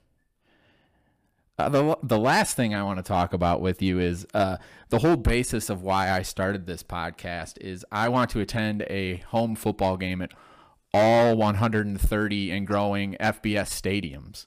Uh, the The last thing I want to talk about with you is uh, the whole basis of why I started this podcast is I want to attend a home football game at all 130 and growing FBS stadiums.